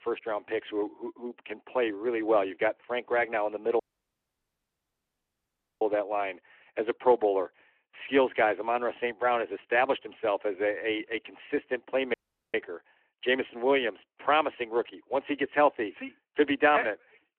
first round picks who, who who can play really well. You've got Frank Ragnow in the middle of that line as a pro bowler. Skills, guys. Amonra St. Brown has established himself as a, a, a consistent playmaker. Jamison Williams, promising rookie. Once he gets healthy, See, could be dominant. I,